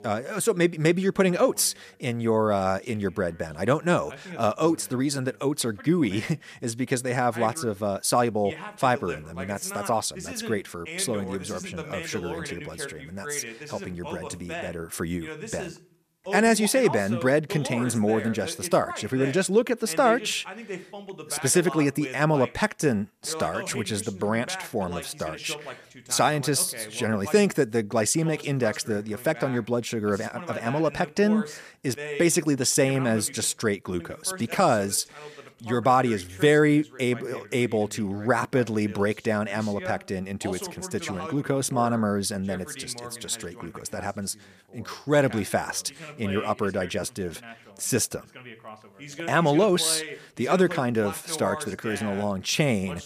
uh, so maybe maybe you're putting oats in your uh, in your bread, Ben. I don't know. Uh, oats. The reason that oats are gooey is because they have lots of uh, soluble fiber in them, and that's that's awesome. That's great for slowing the absorption of sugar into your bloodstream, and that's helping your bread to be better for you, Ben. And as you say, Ben, bread contains more than just the starch. If we were to just look at the starch, specifically at the amylopectin starch, which is the branched form of starch. Scientists generally think that the glycemic index, the, the effect on your blood sugar of, of amylopectin, is basically the same as just straight glucose because your body is very able, able to rapidly break down amylopectin into its constituent glucose monomers, and then it's just, it's just straight glucose. That happens incredibly fast in your upper digestive system. Amylose, the other kind of starch that occurs in a long chain,